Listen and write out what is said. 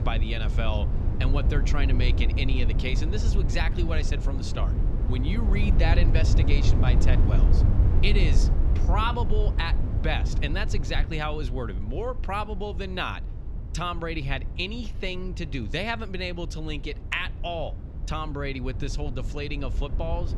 by the NFL and what they're trying to make in any of the case. And this is exactly what I said from the start. When you read that investigation by Ted Wells, it is probable at best. And that's exactly how it was worded. More probable than not. Tom Brady had anything to do. They haven't been able to link it at all. Tom Brady with this whole deflating of footballs